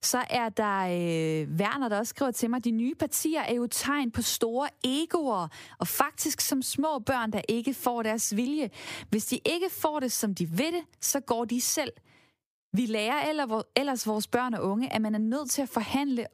Så er der øh, Werner, der også skriver til mig, at de nye partier er jo tegn på store egoer, og faktisk som små børn, der ikke får deres vilje. Hvis de ikke får det, som de vil det, så går de selv. Vi lærer ellers vores børn og unge, at man er nødt til at forhandle